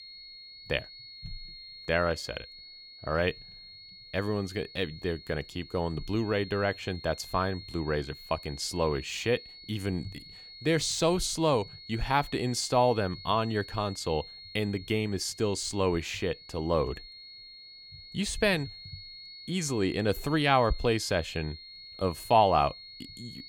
There, there I said it. All right, everyone's gonna—they're gonna keep going the Blu-ray direction. That's fine. Blu-rays are fucking slow as shit. Even they're so slow, you have to install them on your console, and the game is still slow as shit to load. You spend easily in a three-hour play session of Fallout, e-